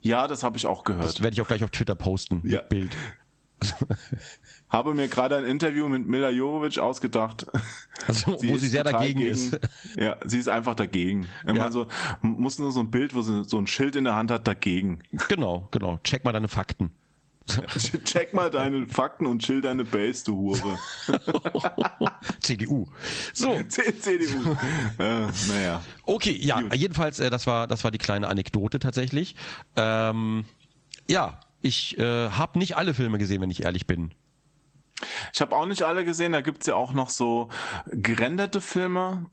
Ja, das habe ich auch gehört. Das werde ich auch gleich auf Twitter posten ja. mit Bild. habe mir gerade ein Interview mit Mila Jovic ausgedacht. Also, sie wo sie sehr dagegen ist. Gegen. Ja, sie ist einfach dagegen. Also ja. muss nur so ein Bild, wo sie so ein Schild in der Hand hat, dagegen. Genau, genau. Check mal deine Fakten. Check mal deine Fakten und chill deine Base, du Hure. CDU. So. C- CDU. äh, na ja. Okay, ja, Gut. jedenfalls, äh, das, war, das war die kleine Anekdote tatsächlich. Ähm, ja, ich äh, habe nicht alle Filme gesehen, wenn ich ehrlich bin. Ich habe auch nicht alle gesehen. Da gibt es ja auch noch so gerenderte Filme,